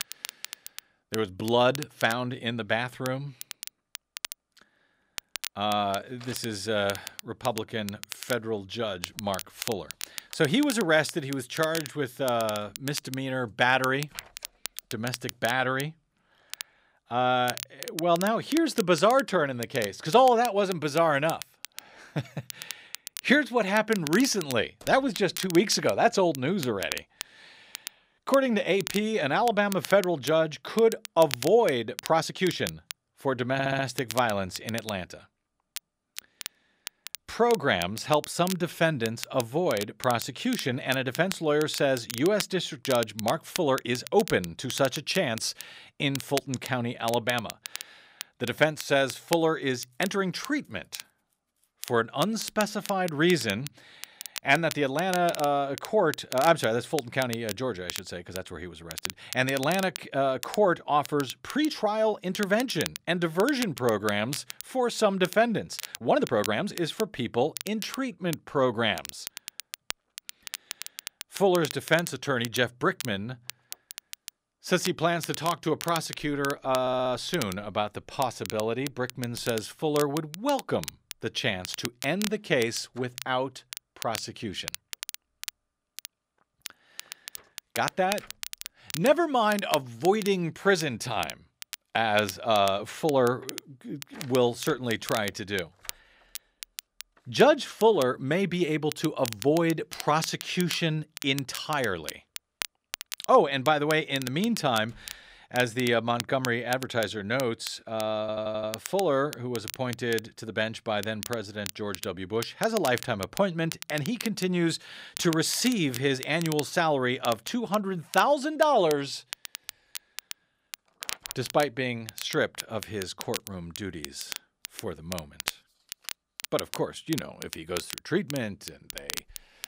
There was blood found in the bathroom. Uh, this is uh, Republican federal judge Mark Fuller. So he was arrested. He was charged with uh, misdemeanor battery, domestic battery. Uh, well, now here's the bizarre turn in the case, because all of that wasn't bizarre enough. here's what happened recently. That was just two weeks ago. That's old news already. According to AP, an Alabama federal judge could avoid prosecution for domestic violence in Atlanta. Programs help some defendants avoid prosecution, and a defense lawyer says U.S. District Judge Mark Fuller is open to such a chance in Fulton County, Alabama. The defense says Fuller is entering treatment for an unspecified reason. And that the Atlanta uh, court, uh, I'm sorry, that's Fulton County, uh, Georgia, I should say, because that's where he was arrested. And the Atlanta uh, court offers pretrial intervention and diversion programs for some defendants. One of the programs is for people in treatment programs. Fuller's defense attorney, Jeff Brickman, says he plans to talk to a prosecutor uh, soon about the possibility. Brickman says Fuller would welcome the chance to end the case without. Prosecution. Got that? Never mind avoiding prison time, as uh, Fuller will certainly try to do. Judge Fuller may be able to avoid prosecution entirely. Oh, and by the way, in the meantime, as the uh, Montgomery Advertiser notes, uh, Fuller, who was appointed to the bench by then President George W. Bush, has a lifetime appointment and he continues to receive his annual salary of $200,000 despite being stripped of his courtroom duties for the moment. But of course, you know, if he goes through treatment and they